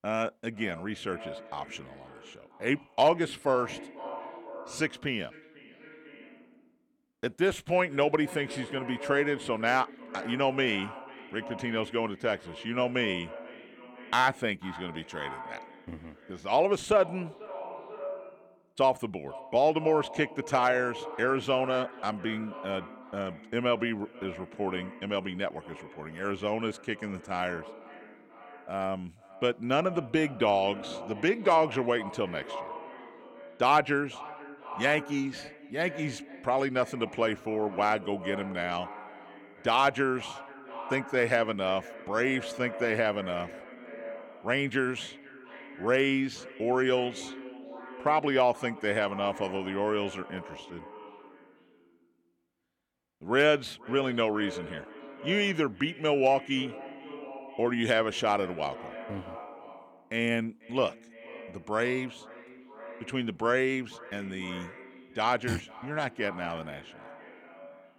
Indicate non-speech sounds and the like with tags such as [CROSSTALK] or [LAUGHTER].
Uh, again, research is optional on this show, April, August 1st, 6 p.m. At this point, nobody thinks he's going to be traded. So now, you know, me, Rick Patino's going to Texas, you know, me, I think he's going to be traded now because mm-hmm. all of a sudden. Off the board. Baltimore's kicked the tires. Arizona, I'm being, uh, uh, MLB is reporting, MLB Network is reporting, Arizona's kicking the tires. Um, but none of the big dogs, the big dogs are waiting until next year. Dodgers, Yankees, Yankees, probably nothing to play for. Why go get them now? Dodgers think they have enough. Braves think they have enough. Rangers, Rays, Orioles, Probably all think they have enough, although the Orioles are interested. The Reds, really no reason here. You either beat Milwaukee or you have a shot at a wild card. Mm-hmm. And look, the Braves, between the Braves and the Dodgers, [LAUGHS] you're not getting out of the National